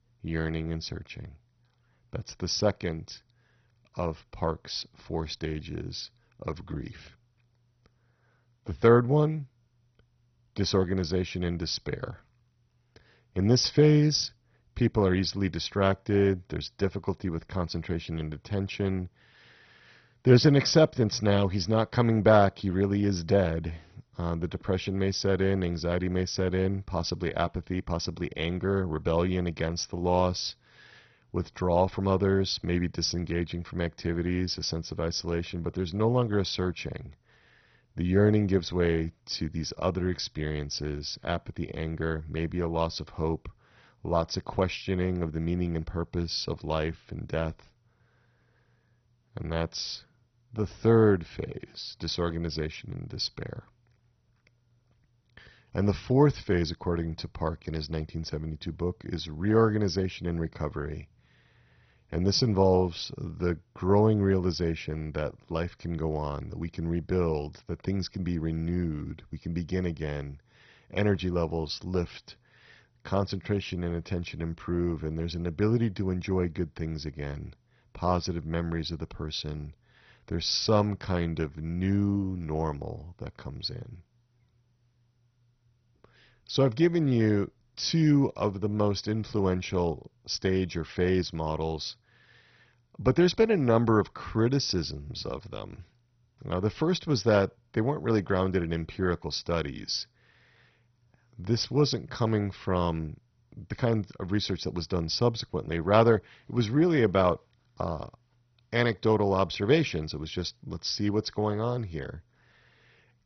yearning and searching. That's the second of Park's four stages of grief. The third one. Disorganization and despair. In this phase, people are easily distracted. There's difficulty with concentration and attention. There's an acceptance now. He's not coming back. He really is dead. Uh, the depression may set in. Anxiety may set in, possibly apathy, possibly anger, rebellion against the loss, withdrawal from others, maybe disengaging from activities, a sense of isolation. But there's no longer a searching. The yearning gives way to these other experiences apathy, anger, maybe a loss of hope, lots of questioning of the meaning and purpose of life and death. And that's the third phase disorganization and despair. And the fourth phase, according to Park in his 1972 book, is reorganization and recovery. And this involves the growing realization that life can go on, that we can rebuild, that things can be renewed, we can begin again, energy levels lift, concentration and attention improve, and there's an ability to enjoy good things again, positive memories of the person. There's some kind of new normal that comes in. So I've given you. Two of the most influential stage or phase models, but there's been a number of criticisms of them. Now, the first was that they weren't really grounded in empirical studies. This wasn't coming from the kind of research that was done subsequently. Rather, it was really about uh, anecdotal observations. It was just, let's see what's going on here.